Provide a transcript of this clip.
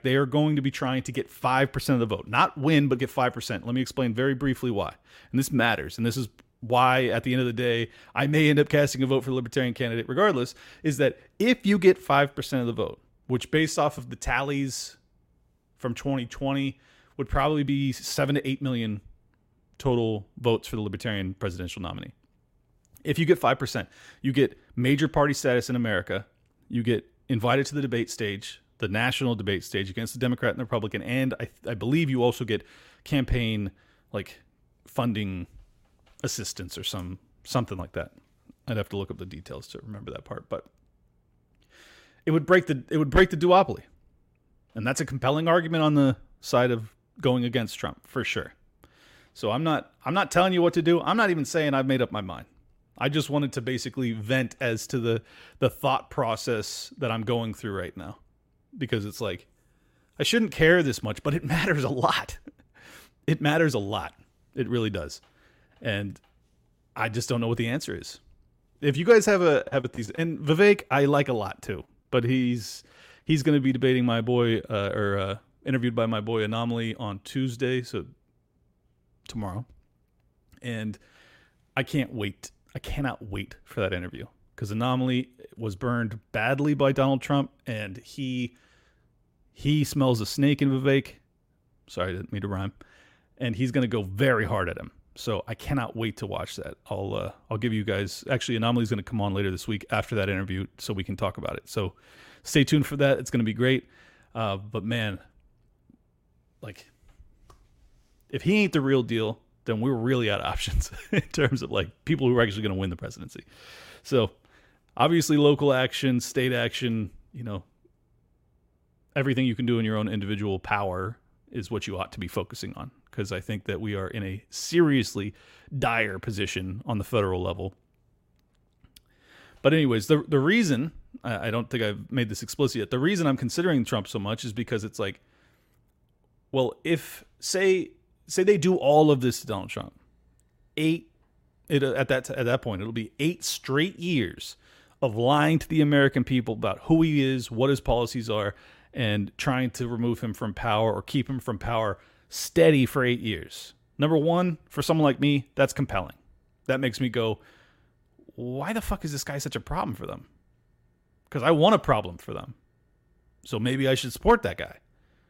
they are going to be trying to get 5% of the vote, not win but get 5%. Let me explain very briefly why and this matters and this is why at the end of the day I may end up casting a vote for the Libertarian candidate regardless is that if you get 5% of the vote, which based off of the tallies from 2020 would probably be 7 to 8 million total votes for the libertarian presidential nominee. If you get 5%, you get major party status in America. You get invited to the debate stage, the national debate stage against the Democrat and the Republican, and I th- I believe you also get campaign like funding assistance or some something like that. I'd have to look up the details to remember that part, but it would break the it would break the duopoly. And that's a compelling argument on the side of going against trump for sure so i'm not i'm not telling you what to do i'm not even saying i've made up my mind i just wanted to basically vent as to the the thought process that i'm going through right now because it's like i shouldn't care this much but it matters a lot it matters a lot it really does and i just don't know what the answer is if you guys have a have a thesis and vivek i like a lot too but he's he's gonna be debating my boy uh or uh Interviewed by my boy anomaly on Tuesday, so tomorrow and I can't wait I cannot wait for that interview because anomaly was burned badly by Donald Trump and he he smells a snake in wake. sorry didn't me to rhyme and he's gonna go very hard at him so I cannot wait to watch that i'll uh, I'll give you guys actually anomaly's gonna come on later this week after that interview so we can talk about it. so stay tuned for that. it's gonna be great uh, but man. Like, if he ain't the real deal, then we're really out of options in terms of like people who are actually gonna win the presidency. So obviously local action, state action, you know, everything you can do in your own individual power is what you ought to be focusing on. Cause I think that we are in a seriously dire position on the federal level. But anyways, the the reason I, I don't think I've made this explicit yet. The reason I'm considering Trump so much is because it's like well, if say say they do all of this to Donald Trump, eight it, at that t- at that point, it'll be eight straight years of lying to the American people about who he is, what his policies are, and trying to remove him from power or keep him from power, steady for eight years. Number one, for someone like me, that's compelling. That makes me go, why the fuck is this guy such a problem for them? Because I want a problem for them, so maybe I should support that guy.